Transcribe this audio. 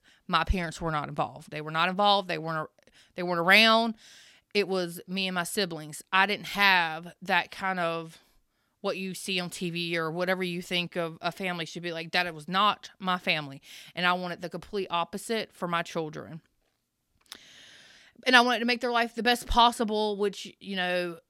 my parents were not involved. They were not involved. They weren't. They weren't around. It was me and my siblings. I didn't have that kind of what you see on TV or whatever you think of a family should be like. That it was not my family, and I wanted the complete opposite for my children. And I wanted to make their life the best possible, which you know